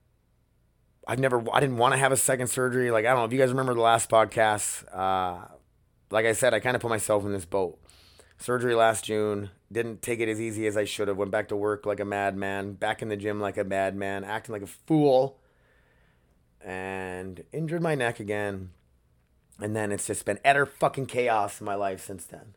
I've never. I didn't want to have a second surgery. Like I don't know if you guys remember the last podcast. Uh, like I said, I kind of put myself in this boat. Surgery last June, didn't take it as easy as I should have. Went back to work like a madman, back in the gym like a madman, acting like a fool, and injured my neck again. And then it's just been utter fucking chaos in my life since then.